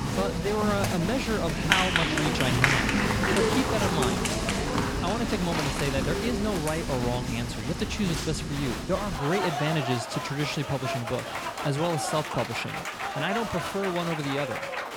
but they were a measure of how much reach i had so keep that in mind i want to take a moment to say that there is no right or wrong answer you have to choose what's best for you there are great advantages to traditionally publishing a book as well as self-publishing and i don't prefer one over the other